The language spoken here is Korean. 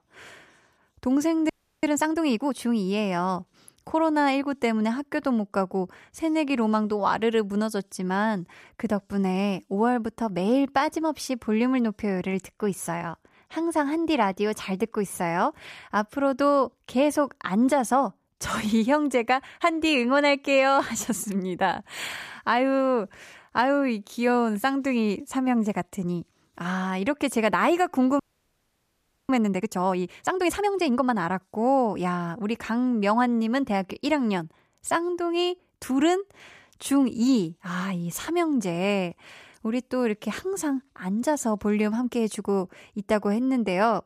동생들은 쌍둥이이고 중2예요. 코로나19 때문에 학교도 못 가고 새내기 로망도 와르르 무너졌지만 그 덕분에 5월부터 매일 빠짐없이 볼륨을 높여요를 듣고 있어요. 항상 한디 라디오 잘 듣고 있어요. 앞으로도 계속 앉아서 저희 형제가 한디 응원할게요 하셨습니다. 아유, 아유, 이 귀여운 쌍둥이 삼형제 같으니. 아 이렇게 제가 나이가 궁금했는데 그쵸 이 쌍둥이 삼형제인 것만 알았고 야 우리 강명환님은 대학교 1학년 쌍둥이 둘은 중2아이 삼형제 우리 또 이렇게 항상 앉아서 볼륨 함께해주고 있다고 했는데요